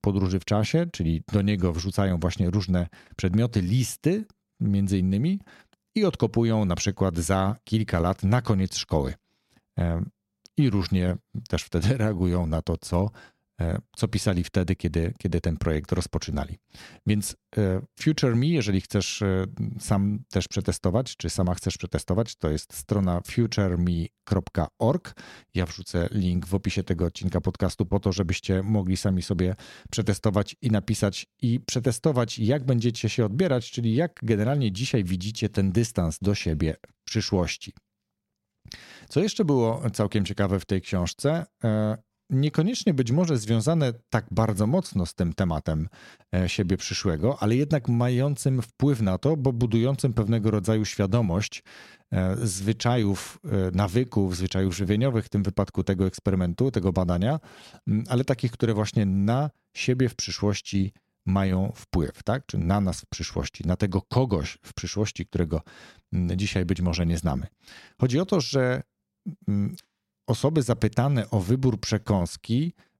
podróży w czasie, czyli do niego wrzucają właśnie różne przedmioty, listy, między innymi i odkopują na przykład za kilka lat na koniec szkoły. I różnie też wtedy reagują na to, co. Co pisali wtedy, kiedy, kiedy ten projekt rozpoczynali. Więc Future Me, jeżeli chcesz sam też przetestować, czy sama chcesz przetestować, to jest strona futureme.org. Ja wrzucę link w opisie tego odcinka podcastu, po to, żebyście mogli sami sobie przetestować i napisać i przetestować, jak będziecie się odbierać czyli jak generalnie dzisiaj widzicie ten dystans do siebie w przyszłości. Co jeszcze było całkiem ciekawe w tej książce niekoniecznie być może związane tak bardzo mocno z tym tematem siebie przyszłego ale jednak mającym wpływ na to bo budującym pewnego rodzaju świadomość zwyczajów nawyków zwyczajów żywieniowych w tym wypadku tego eksperymentu tego badania ale takich które właśnie na siebie w przyszłości mają wpływ tak czy na nas w przyszłości na tego kogoś w przyszłości którego dzisiaj być może nie znamy chodzi o to że Osoby zapytane o wybór przekąski